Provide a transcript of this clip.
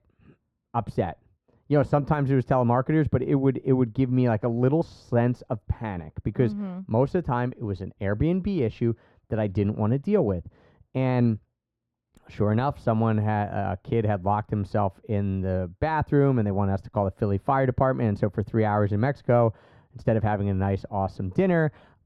upset. You know, sometimes it was telemarketers, but it would it would give me like a little sense of panic because mm-hmm. most of the time it was an Airbnb issue that I didn't want to deal with. And sure enough, someone had a kid had locked himself in the bathroom, and they wanted us to call the Philly Fire Department. And so for three hours in Mexico, instead of having a nice, awesome dinner,